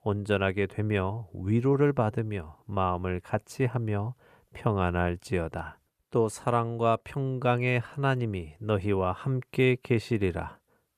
온전하게 되며 위로를 받으며 마음을 같이하며. 평안할지어다 또 사랑과 평강의 하나님이 너희와 함께 계시리라